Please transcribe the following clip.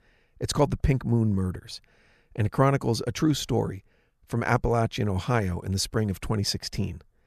It's called The Pink Moon Murders, and it chronicles a true story from Appalachian, Ohio in the spring of 2016.